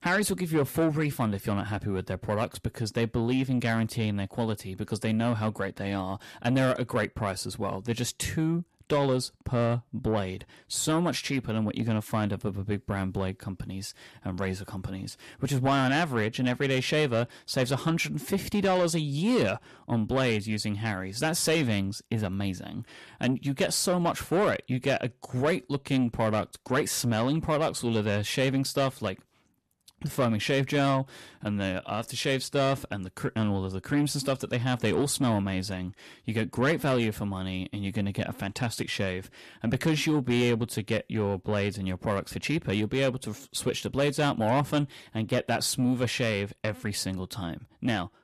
Harry's will give you a full refund if you're not happy with their products because they believe in guaranteeing their quality because they know how great they are, and they're at a great price as well. They're just too Dollars per blade. So much cheaper than what you're gonna find up at the big brand blade companies and razor companies. Which is why on average an everyday shaver saves $150 a year on blades using Harry's. That savings is amazing. And you get so much for it. You get a great looking product, great smelling products, all of their shaving stuff, like the foaming shave gel and the aftershave stuff and, the cr- and all of the creams and stuff that they have, they all smell amazing. You get great value for money and you're going to get a fantastic shave. And because you'll be able to get your blades and your products for cheaper, you'll be able to f- switch the blades out more often and get that smoother shave every single time. Now,